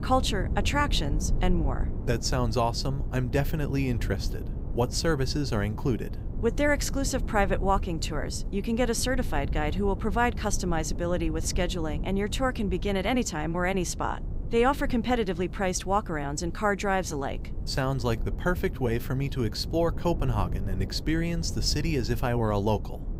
culture, attractions, and more. That sounds awesome, I'm definitely interested. What services are included? With their exclusive private walking tours, you can get a certified guide who will provide customizability with scheduling, and your tour can begin at any time or any spot. They offer competitively priced walkarounds and car drives alike. Sounds like the perfect way for me to explore Copenhagen and experience the city as if I were a local.